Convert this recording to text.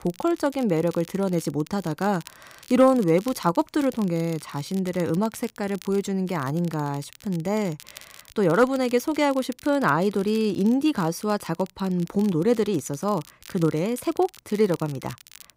매력을 드러내지 못하다가 이런 외부 작업들을 통해 자신들의 음악 색깔을 보여주는 게 아닌가 싶은데 또 여러분에게 소개하고 싶은 아이돌이 인디 가수와 작업한 봄노래들이 있어서 그노래에 새곡 들으려고 합니다.